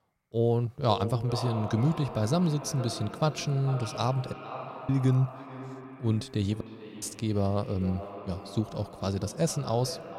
und ja einfach ein bisschen gemütlich beisammen sitzen, bisschen quatschen, das Abendessen vertilgen und der jeweilige Gastgeber ähm, ja, sucht auch quasi das Essen aus.